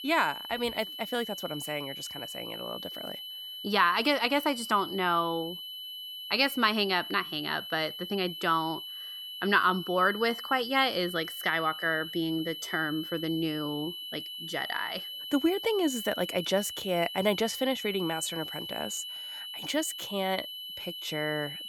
I mean I, I feel like that's what I'm saying you're just kind of saying it a little differently yeah I guess I guess I just don't know I guess my hang-up not hang-up but the thing I don't i'm not on board with quite yet is like skywalker being the term for the new like jedi the weird thing is is that like i just can't and i just finished reading master and apprentice i just can't picture